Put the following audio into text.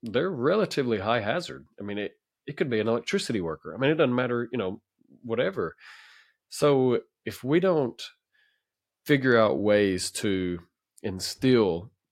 they're relatively high hazard. I mean, it it could be an electricity worker. I mean, it doesn't matter. You know, whatever. So if we don't figure out ways to instill